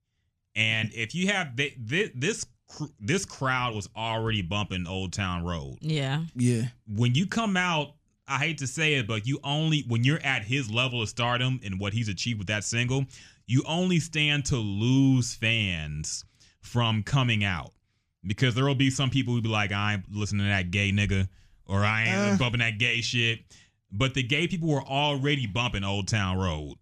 and if you have th- th- this this crowd was already bumping Old Town Road. Yeah, yeah. When you come out, I hate to say it, but you only when you're at his level of stardom and what he's achieved with that single, you only stand to lose fans from coming out because there'll be some people who be like, "I ain't listening to that gay nigga," or "I ain't uh, bumping that gay shit." But the gay people were already bumping Old Town Road